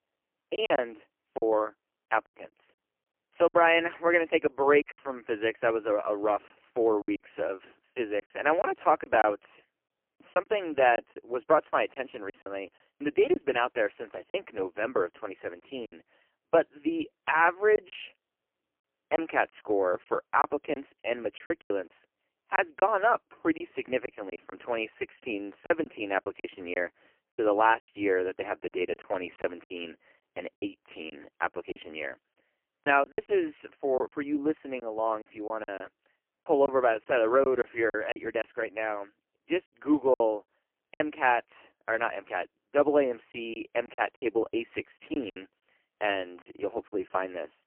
and for applicants. So, Brian, we're going to take a break from physics. That was a, a rough four weeks of. Physics, and i want to talk about something that was brought to my attention recently and the data's been out there since i think november of 2017 but the average mcat score for applicants and matriculants has gone up pretty significantly from 2016-17 application year to the last year that they have the data 2017 and 18 application year now this is for for you listening along if you want to Pull over by the side of the road, or if you're at your desk right now, just Google MCAT or not MCAT, double AMC MCAT table A16, and you'll hopefully find this.